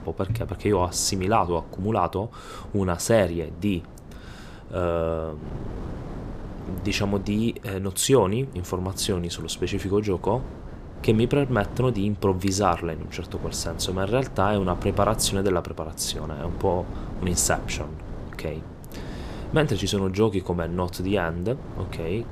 perché? Perché io ho assimilato, ho accumulato una serie di eh, diciamo di nozioni, informazioni sullo specifico gioco che mi permettono di improvvisarla in un certo qual senso, ma in realtà è una preparazione della preparazione, è un po' un inception, ok? Mentre ci sono giochi come Not the End, ok,